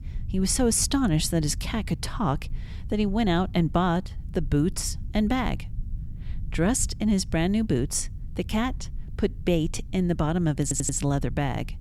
he was so astonished that his cat could talk that he went out and bought the boots and bag dressed in his brand new boots the cat put bait in the bottom of his leather bag